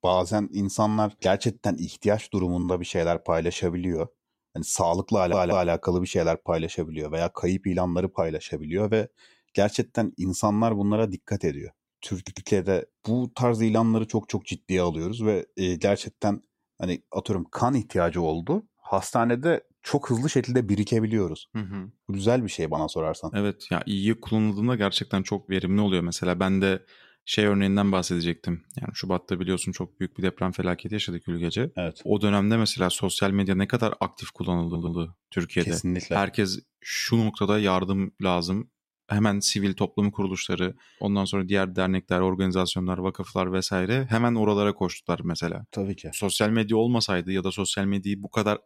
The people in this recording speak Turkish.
bazen insanlar gerçekten ihtiyaç durumunda bir şeyler paylaşabiliyor, hani sağlıkla alakalı bir şeyler paylaşabiliyor veya kayıp ilanları paylaşabiliyor ve gerçekten insanlar bunlara dikkat ediyor. Türkiye'de bu tarz ilanları çok çok ciddiye alıyoruz ve gerçekten hani atıyorum kan ihtiyacı oldu, hastanede çok hızlı şekilde birikebiliyoruz. Hı, hı. Bu güzel bir şey bana sorarsan. Evet ya yani iyi kullanıldığında gerçekten çok verimli oluyor. Mesela ben de şey örneğinden bahsedecektim. Yani Şubat'ta biliyorsun çok büyük bir deprem felaketi yaşadık Ülgece. Evet. O dönemde mesela sosyal medya ne kadar aktif kullanıldı Türkiye'de. Kesinlikle. Herkes şu noktada yardım lazım hemen sivil toplum kuruluşları, ondan sonra diğer dernekler, organizasyonlar, vakıflar vesaire hemen oralara koştular mesela. Tabii ki. Sosyal medya olmasaydı ya da sosyal medyayı bu kadar